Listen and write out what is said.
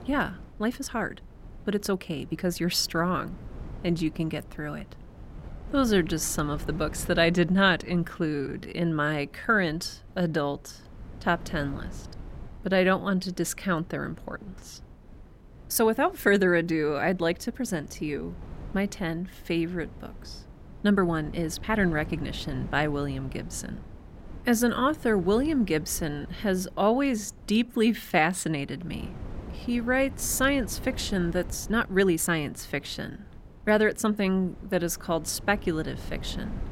yeah, life is hard, but it's okay because you're strong and you can get through it. Those are just some of the books that I did not include in my current adult top 10 list, but I don't want to discount their importance. So, without further ado, I'd like to present to you my 10 favorite books. Number one is Pattern Recognition by William Gibson. As an author, William Gibson has always deeply fascinated me. He writes science fiction that's not really science fiction, rather, it's something that is called speculative fiction.